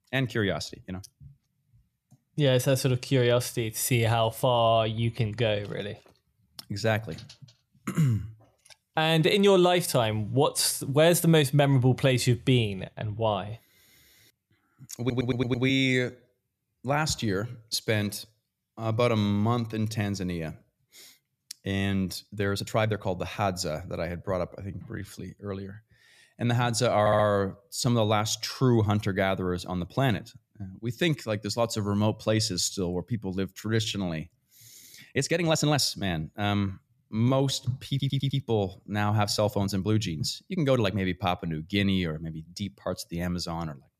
and curiosity, you know. Yeah, it's that sort of curiosity to see how far you can go, really. Exactly. and in your lifetime, what's where's the most memorable place you've been and why? We last year spent about a month in Tanzania. And there's a tribe there called the Hadza that I had brought up I think briefly earlier. And the Hadza are some of the last true hunter-gatherers on the planet. We think like there's lots of remote places still where people live traditionally it's getting less and less man um, most people now have cell phones and blue jeans you can go to like maybe papua new guinea or maybe deep parts of the amazon or like